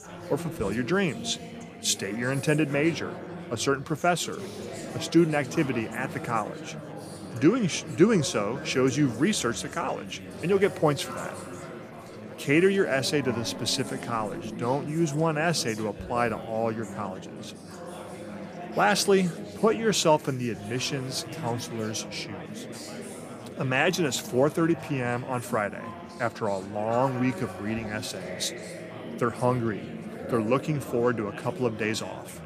or fulfill your dreams. State your intended major, a certain professor, a student activity at the college. Doing, sh- doing so shows you've researched the college, and you'll get points for that. Cater your essay to the specific college. Don't use one essay to apply to all your colleges. Lastly, put yourself in the admissions counselor's shoes. Imagine it's 4:30 p.m. on Friday. After a long week of reading essays, they're hungry. They're looking forward to a couple of days off.